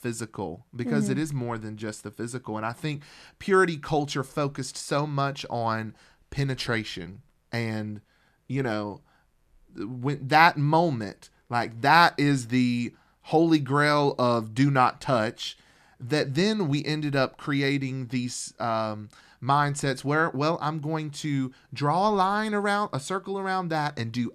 physical because mm-hmm. it is more than just the physical and i think purity culture focused so much on penetration and you know when that moment like that is the holy grail of do not touch that then we ended up creating these um, mindsets where, well, I'm going to draw a line around a circle around that and do